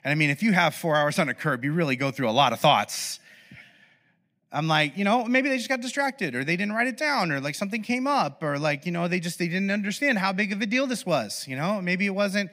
and i mean if you have four hours on a curb you really go through a lot of thoughts i'm like, you know, maybe they just got distracted or they didn't write it down or like something came up or like, you know, they just, they didn't understand how big of a deal this was, you know. maybe it wasn't